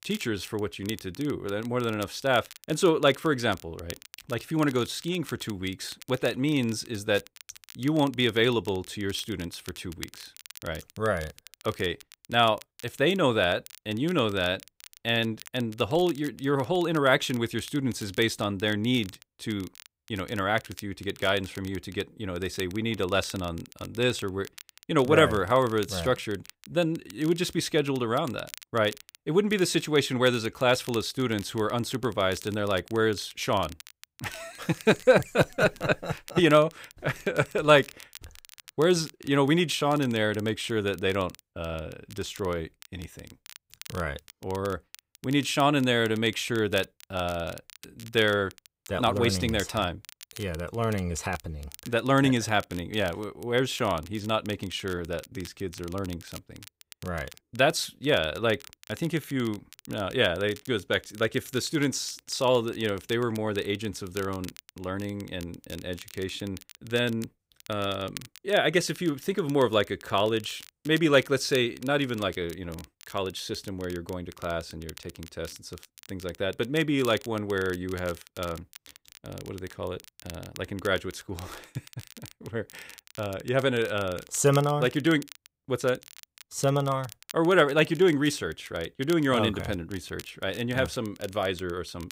teachers for what you need to do or then more than enough staff and so like for example right like if you want to go skiing for two weeks, what that means is that you won't be available to your students for two weeks. Right. Right. Okay. Now, if they know that and you know that and and the whole your your whole interaction with your students is based on their need to, you know, interact with you to get guidance from you, to get, you know, they say we need a lesson on, on this or we you know, whatever, right. however it's right. structured, then it would just be scheduled around that. Right. It wouldn't be the situation where there's a class full of students who are unsupervised and they're like, Where's Sean? you know like where's you know we need sean in there to make sure that they don't uh destroy anything right or we need sean in there to make sure that uh they're that not wasting their ha- time yeah that learning is happening that learning yeah. is happening yeah w- where's sean he's not making sure that these kids are learning something right that's yeah like i think if you no, yeah, they, it goes back to like if the students saw that, you know, if they were more the agents of their own learning and, and education, then um, yeah, I guess if you think of more of like a college, maybe like, let's say, not even like a, you know, college system where you're going to class and you're taking tests and stuff, things like that, but maybe like one where you have, uh, uh, what do they call it? Uh, like in graduate school, where uh, you have an, a, a seminar? Like you're doing, what's that? Seminar or whatever like you're doing research right you're doing your own okay. independent research right and you have yeah. some advisor or some